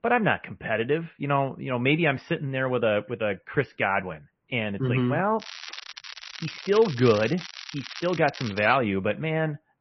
but I'm not competitive. You know, you know, maybe I'm sitting there with a, with a Chris Godwin and it's mm-hmm. like, well, he's still good. He's still got some value, but man,